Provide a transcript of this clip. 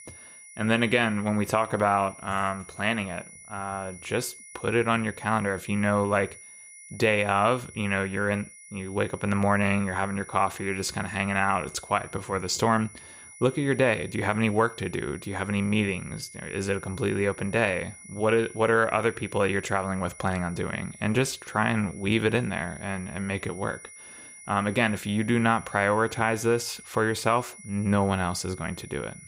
and then again when we talk about um, planning it uh, just put it on your calendar if you know like day of you know you're in you wake up in the morning you're having your coffee you're just kind of hanging out it's quiet before the storm look at your day do you have any work to do do you have any meetings is it a completely open day what, is, what are other people that you're traveling with planning on doing and just try and weave it in there and, and make it work um, again if you do not prioritize this for yourself no one else is going to do it